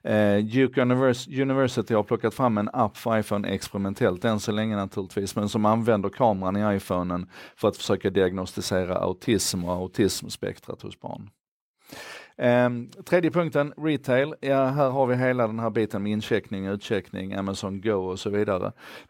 Eh, Duke Univers- University har plockat fram en app för iPhone experimentellt än så länge naturligtvis, men som använder kameran i iPhonen för att försöka diagnostisera autism och autismspektrat hos barn. Um, tredje punkten, retail. Ja, här har vi hela den här biten med incheckning, utcheckning, Amazon Go och så vidare.